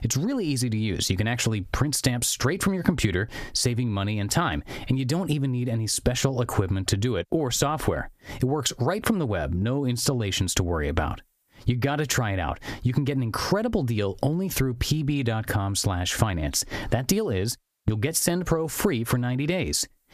It's really easy to use. You can actually print stamps straight from your computer, saving money and time. And you don't even need any special equipment to do it or software. It works right from the web, no installations to worry about. You got to try it out. You can get an incredible deal only through pb.com slash finance. That deal is you'll get SendPro free for 90 days.